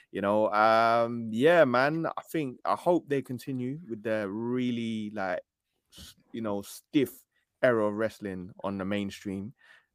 you know. um, Yeah, man. I think I hope they continue with the really like you know stiff era of wrestling on the mainstream